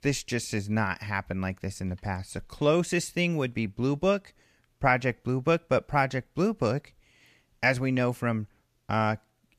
this just has not happened like this in the past. The closest thing would be Blue book, Project Blue Book, but Project Blue Book, as we know from uh,